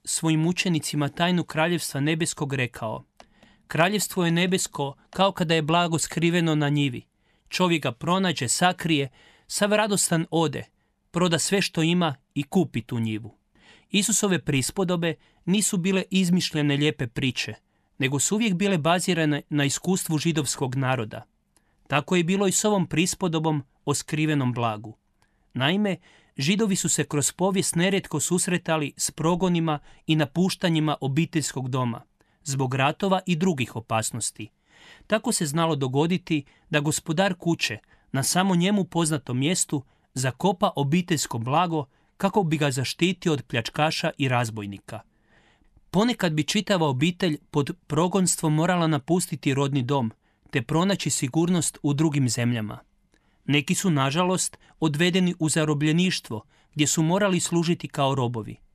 svojim učenicima tajnu kraljevstva nebeskog rekao Kraljevstvo je nebesko kao kada je blago skriveno na njivi. Čovjek ga pronađe, sakrije, sav radostan ode, proda sve što ima i kupi tu njivu. Isusove prispodobe nisu bile izmišljene lijepe priče, nego su uvijek bile bazirane na iskustvu židovskog naroda. Tako je bilo i s ovom prispodobom o skrivenom blagu. Naime, židovi su se kroz povijest neretko susretali s progonima i napuštanjima obiteljskog doma, zbog ratova i drugih opasnosti. Tako se znalo dogoditi da gospodar kuće na samo njemu poznatom mjestu zakopa obiteljsko blago kako bi ga zaštitio od pljačkaša i razbojnika. Ponekad bi čitava obitelj pod progonstvom morala napustiti rodni dom, te pronaći sigurnost u drugim zemljama. Neki su, nažalost, odvedeni u zarobljeništvo, gdje su morali služiti kao robovi.